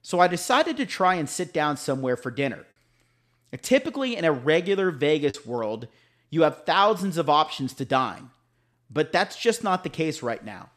So I decided to try and sit down somewhere for dinner. Typically, in a regular Vegas world, you have thousands of options to dine, but that's just not the case right now.